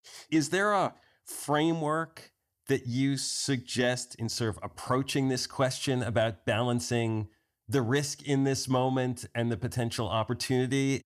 Is there a framework that you suggest in sort of approaching this question about balancing the risk in this moment and the potential opportunity?